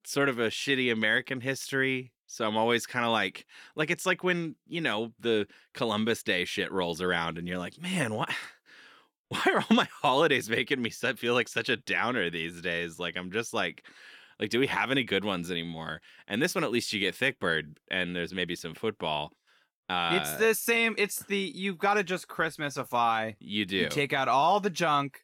sort of a shitty American history, so I'm always kind of like, like it's like when you know the Columbus Day shit rolls around, and you're like, man, what. Why are all my holidays making me feel like such a downer these days? Like I'm just like, like, do we have any good ones anymore? And this one at least you get thick bird and there's maybe some football. Uh It's the same. It's the you've got to just Christmasify. You do you take out all the junk,